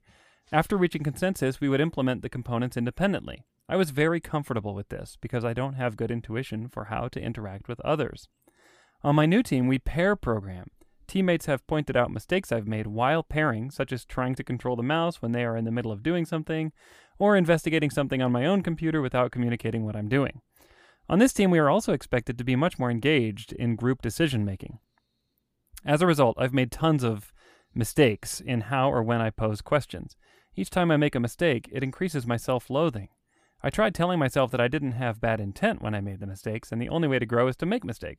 After reaching consensus, we would implement the components independently. I was very comfortable with this because I don't have good intuition for how to interact with others. On my new team, we pair program. Teammates have pointed out mistakes I've made while pairing, such as trying to control the mouse when they are in the middle of doing something, or investigating something on my own computer without communicating what I'm doing. On this team, we are also expected to be much more engaged in group decision making. As a result, I've made tons of mistakes in how or when I pose questions. Each time I make a mistake, it increases my self loathing. I tried telling myself that I didn't have bad intent when I made the mistakes, and the only way to grow is to make